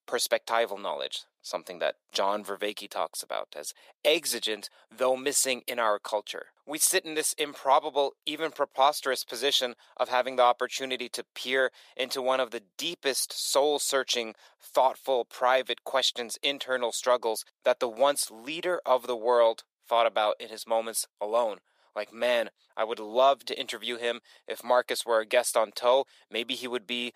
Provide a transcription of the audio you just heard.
perspectival knowledge, something that John Verveke talks about as exigent, though missing in our culture. We sit in this improbable, even preposterous position of having the opportunity to peer into one of the deepest, soul searching, thoughtful, private questions, internal struggles that the once leader of the world thought about in his moments alone. Like, man, I would love to interview him if Marcus were a guest on tow. Maybe he would be